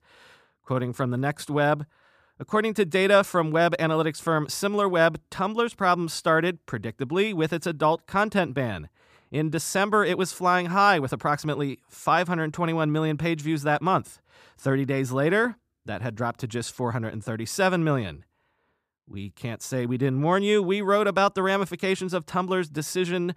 Quoting from the Next Web According to data from web analytics firm SimilarWeb, Tumblr's problems started, predictably, with its adult content ban. In December, it was flying high with approximately 521 million page views that month. 30 days later, that had dropped to just 437 million. We can't say we didn't warn you. We wrote about the ramifications of Tumblr's decision